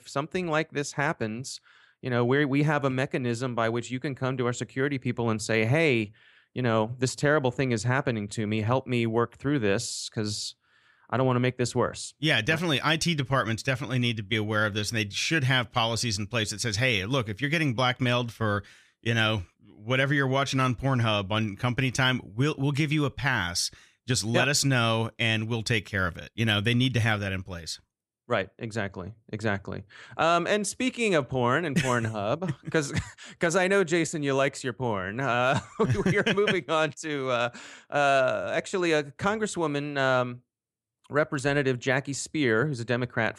something like this happens, you know, we we have a mechanism by which you can come to our security people and say, "Hey, you know, this terrible thing is happening to me. Help me work through this cuz I don't want to make this worse." Yeah, definitely. Right? IT departments definitely need to be aware of this and they should have policies in place that says, "Hey, look, if you're getting blackmailed for, you know, whatever you're watching on Pornhub on company time, we'll we'll give you a pass." Just let yep. us know, and we'll take care of it. You know they need to have that in place, right? Exactly, exactly. Um, and speaking of porn and Pornhub, because I know Jason, you likes your porn. Uh, we are moving on to uh, uh, actually a congresswoman, um, Representative Jackie spear who's a Democrat